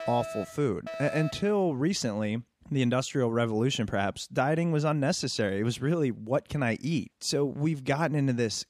awful food. A- until recently, the Industrial Revolution, perhaps, dieting was unnecessary. It was really, what can I eat? So we've gotten into this